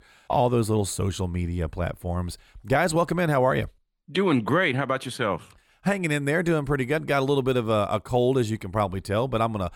all those little social media platforms. Guys, welcome in. How are you? Doing great. How about yourself? Hanging in there, doing pretty good. Got a little bit of a, a cold, as you can probably tell, but I'm going to